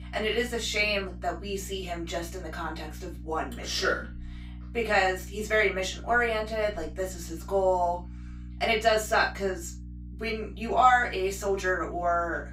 And it is a shame that we see him just in the context of one mission. Sure because he's very mission oriented like this is his goal and it does suck cuz when you are a soldier or